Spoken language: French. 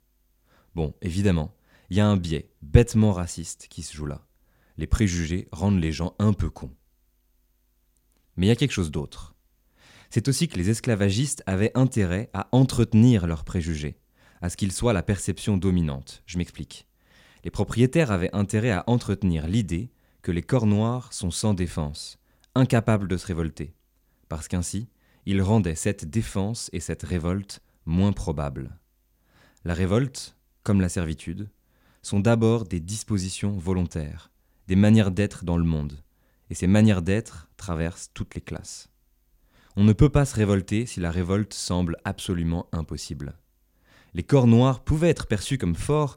Bon, évidemment. Il y a un biais bêtement raciste qui se joue là. Les préjugés rendent les gens un peu cons. Mais il y a quelque chose d'autre. C'est aussi que les esclavagistes avaient intérêt à entretenir leurs préjugés, à ce qu'ils soient la perception dominante, je m'explique. Les propriétaires avaient intérêt à entretenir l'idée que les corps noirs sont sans défense, incapables de se révolter, parce qu'ainsi, ils rendaient cette défense et cette révolte moins probables. La révolte, comme la servitude, sont d'abord des dispositions volontaires, des manières d'être dans le monde, et ces manières d'être traversent toutes les classes. On ne peut pas se révolter si la révolte semble absolument impossible. Les corps noirs pouvaient être perçus comme